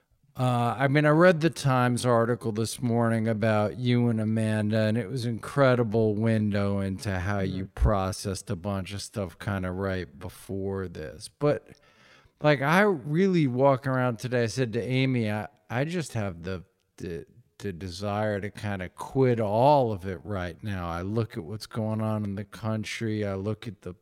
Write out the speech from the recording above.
uh, I mean I read the Times article this morning about you and Amanda and it was an incredible window into how you processed a bunch of stuff kind of right before this but like I really walk around today I said to Amy I, I just have the, the the desire to kind of quit all of it right now I look at what's going on in the country I look at the